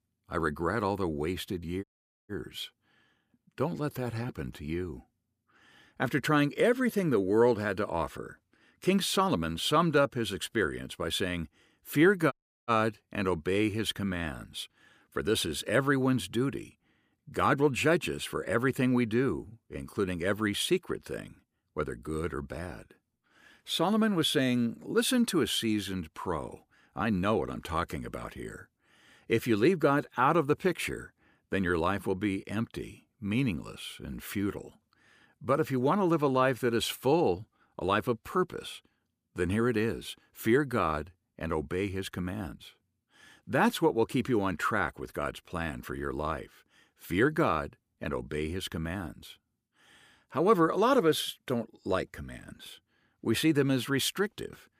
I regret all the wasted years. Don't let that happen to you. After trying everything the world had to offer, King Solomon summed up his experience by saying, Fear God and obey his commands, for this is everyone's duty. God will judge us for everything we do, including every secret thing, whether good or bad. Solomon was saying, Listen to a seasoned pro. I know what I'm talking about here. If you leave God out of the picture, then your life will be empty, meaningless, and futile. But if you want to live a life that is full, a life of purpose, then here it is fear God and obey His commands. That's what will keep you on track with God's plan for your life. Fear God and obey His commands. However, a lot of us don't like commands. We see them as restrictive.